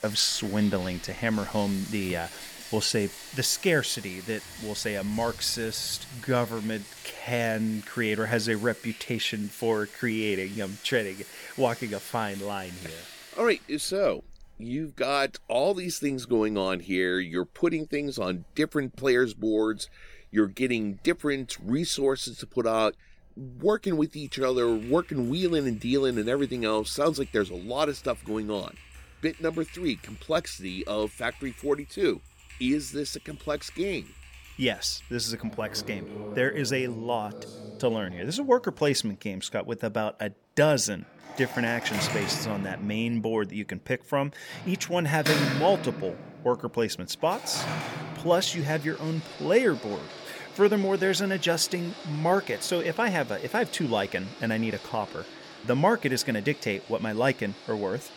of swindling to hammer home the, uh, we'll say, the scarcity that, we'll say, a Marxist government can create or has a reputation for creating. I'm treading, walking a fine line here. All right. So – You've got all these things going on here. You're putting things on different players' boards. You're getting different resources to put out, working with each other, working, wheeling, and dealing, and everything else. Sounds like there's a lot of stuff going on. Bit number three: complexity of Factory 42. Is this a complex game? Yes, this is a complex game. There is a lot to learn here. This is a worker placement game, Scott, with about a dozen different action spaces on that main board that you can pick from, each one having multiple worker placement spots plus you have your own player board. Furthermore, there's an adjusting market. So if I have a, if I have two lichen and I need a copper, the market is going to dictate what my lichen are worth